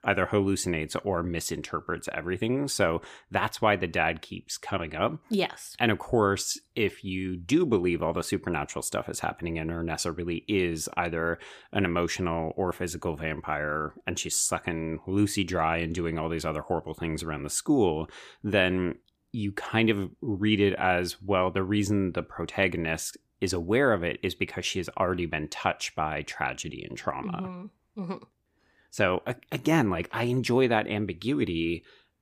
either hallucinates or misinterprets everything. So that's why the dad keeps coming up. Yes. And of course, if you do believe all the supernatural stuff is happening and Ernessa really is either an emotional or physical vampire and she's sucking Lucy dry and doing all these other horrible things around the school, then you kind of read it as well, the reason the protagonist. Is aware of it is because she has already been touched by tragedy and trauma. Mm-hmm. Mm-hmm. So, again, like I enjoy that ambiguity.